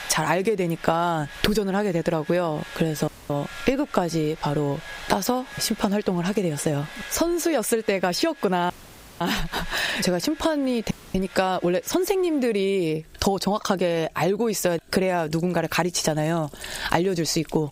알게 되니까 도전을 하게 되더라고요 그래서 1급까지 바로 따서 심판 활동을 하게 되었어요 선수였을 때가 쉬웠구나 제가 심판이 되니까 원래 선생님들이 더 정확하게 알고 있어야 그래야 누군가를 가르치잖아요 알려줄 수 있고